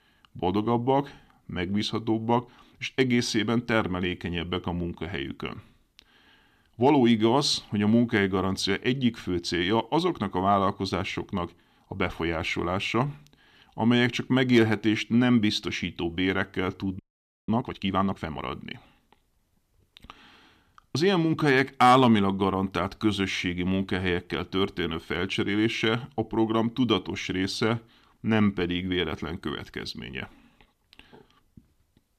boldogabbak, megbízhatóbbak és egészében termelékenyebbek a munkahelyükön. Való igaz, hogy a munkahelygarancia egyik fő célja azoknak a vállalkozásoknak a befolyásolása, amelyek csak megélhetést nem biztosító bérekkel tudnak vagy kívánnak fennmaradni. Az ilyen munkahelyek államilag garantált közösségi munkahelyekkel történő felcserélése a program tudatos része, nem pedig véletlen következménye.